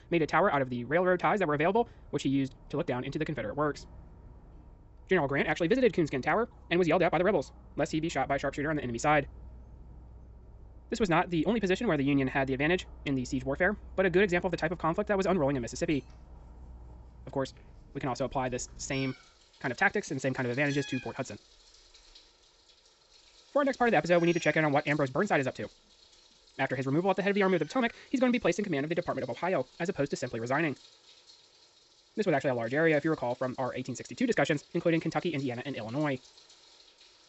made a tower out of the railroad ties that were available, which he used to look down into the Confederate works. General Grant actually visited Coonskin Tower and was yelled at by the rebels. Lest he be shot by a sharpshooter on the enemy side. This was not the only position where the Union had the advantage in the siege warfare, but a good example of the type of conflict that was unrolling in Mississippi. Of course, we can also apply this same kind of tactics and same kind of advantages to Port Hudson. For our next part of the episode, we need to check in on what Ambrose Burnside is up to. After his removal at the head of the Army of the Potomac, he's going to be placed in command of the Department of Ohio, as opposed to simply resigning. This was actually a large area, if you recall, from our 1862 discussions, including Kentucky, Indiana, and Illinois.